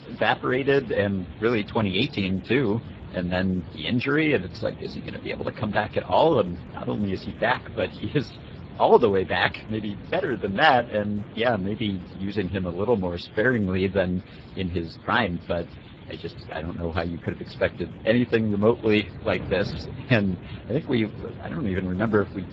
evaporated, and really 2018, too. And then the injury, and it's like, is he going to be able to come back at all? And not only is he back, but he is all the way back, maybe better than that. And yeah, maybe using him a little more sparingly than in his prime. But I just I don't know how you could have expected anything remotely like this, and I think we I don't even remember if we